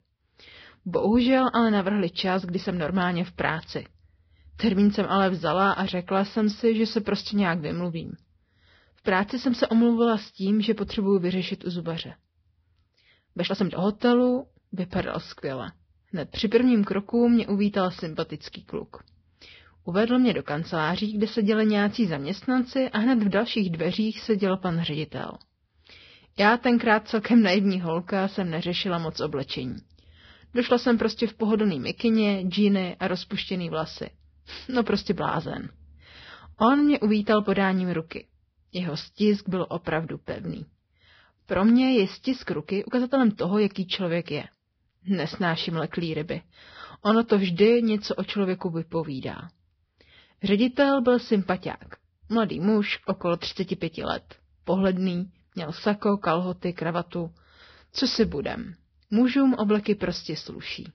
Bohužel, ale navrhli čas, kdy jsem normálně v práci. Termín jsem ale vzala a řekla jsem si, že se prostě nějak vymluvím. V práci jsem se omluvila s tím, že potřebuju vyřešit u zubaře. Vešla jsem do hotelu, vypadal skvěle. Hned při prvním kroku mě uvítal sympatický kluk. Uvedl mě do kanceláří, kde seděli nějací zaměstnanci, a hned v dalších dveřích seděl pan ředitel. Já tenkrát, celkem naivní holka, jsem neřešila moc oblečení. Došla jsem prostě v pohodlné mikině, džíny a rozpuštěný vlasy. No prostě blázen. On mě uvítal podáním ruky. Jeho stisk byl opravdu pevný. Pro mě je stisk ruky ukazatelem toho, jaký člověk je. Nesnáším leklí ryby. Ono to vždy něco o člověku vypovídá. Ředitel byl sympatiák. Mladý muž, okolo 35 let. Pohledný. Měl sako, kalhoty, kravatu. Co si budem? Mužům obleky prostě sluší.